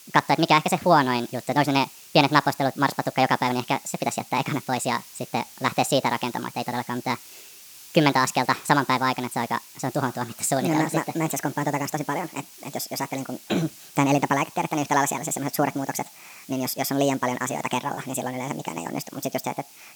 katsoa, että mikä ehkä se huonoin juttu. Että onko ne pienet napostelut, marspatukka joka päivä, niin ehkä se pitäisi jättää ekana pois ja sitten lähteä siitä rakentamaan, että ei todellakaan mitään kymmentä askelta saman päivän aikana, että se on, aika, se on tuhon tuomittu suunnitelma. No, mä, mä, mä itse asiassa kompastan tuota tosi paljon. Että että jos, jos ajattelin, kun tämän elintapalääketiedettä, niin yhtä lailla siellä siis se suuret muutokset, niin jos, jos, on liian paljon asioita kerralla, niin silloin yleensä mikään ei onnistu. Mutta sitten just se, että, että